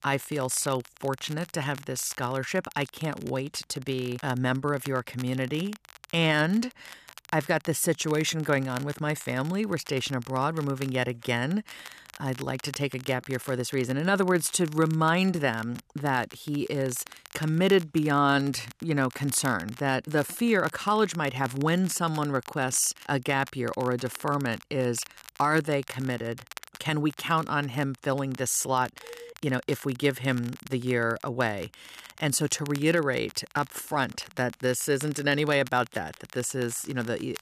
i feel so fortunate to have this scholarship i can't wait to be a member of your community and I've got this situation going on with my family we're stationed abroad we're moving yet again I'd like to take a gap year for this reason in other words to remind them that he is committed beyond you know concern that the fear a college might have when someone requests a gap year or a deferment is are they committed can we count on him filling this slot, you know, if we give him the year away? And so to reiterate up front that this isn't in any way about that, that this is you know the